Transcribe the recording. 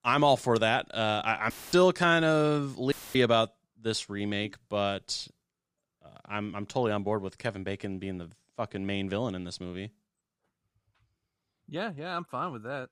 I'm all for that. Uh, I, I'm still kind of leery about this remake, but uh, I'm, I'm totally on board with Kevin Bacon being the fucking main villain in this movie. Yeah, yeah, I'm fine with that.